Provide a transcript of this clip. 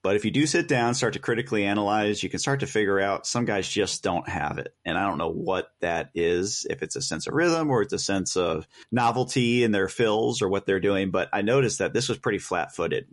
But if you do sit down, start to critically analyze, you can start to figure out some guys just don't have it. And I don't know what that is, if it's a sense of rhythm or it's a sense of novelty in their fills or what they're doing. But I noticed that this was pretty flat footed,